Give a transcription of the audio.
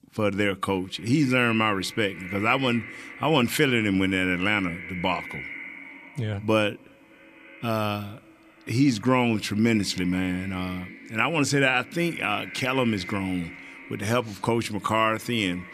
for their coach, he's earned my respect because I wasn't, I wasn't feeling him with that Atlanta debacle. Yeah. But uh, he's grown tremendously, man. Uh, and I want to say that I think Kellum uh, has grown with the help of coach McCarthy and